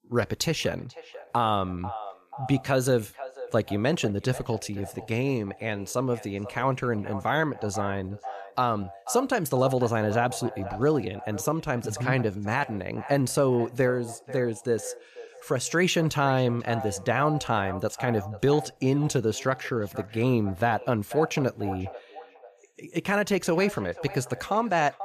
repetition. Um, because of, like you mentioned, the difficulty of the game and some of the encounter and environment design. Um, sometimes the level design is absolutely brilliant and sometimes mm-hmm. it's kind of maddening. And so there's, there's this, Frustration time and this downtime that's kind of built into the structure of the game that unfortunately it kind of takes away from it because the combat